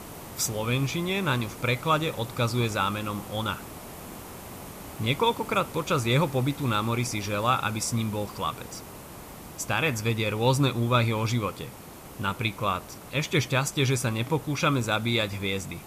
V slovenčine na ňu v preklade odkazuje zámenom ona. Niekoľkokrát počas jeho pobytu na mori si žela, aby s ním bol chlapec. Starec vedie rôzne úvahy o živote. Napríklad, ešte šťastie, že sa nepokúšame zabíjať hviezdy.